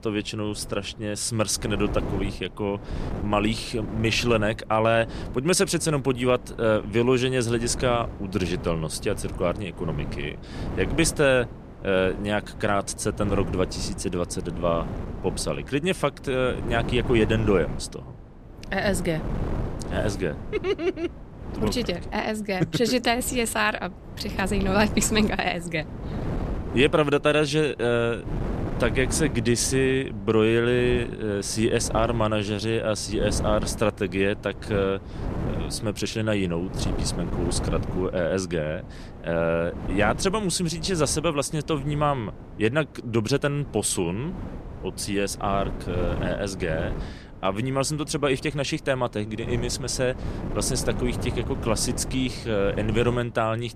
to většinou strašně smrskne do takových jako malých myšlenek, ale pojďme se přece jenom podívat vyloženě z hlediska udržitelnosti a cirkulární ekonomiky. Jak byste nějak krátce ten rok 2022 popsali. Klidně fakt nějaký jako jeden dojem z toho. ESG. ESG. To Určitě, ESG. Přežité CSR a přicházejí nové písmenka ESG. Je pravda teda, že tak, jak se kdysi brojili CSR manažeři a CSR strategie, tak jsme přešli na jinou třípísmenkovou zkratku ESG. Já třeba musím říct, že za sebe vlastně to vnímám jednak dobře ten posun od CSR k ESG a vnímal jsem to třeba i v těch našich tématech, kdy i my jsme se vlastně z takových těch jako klasických environmentálních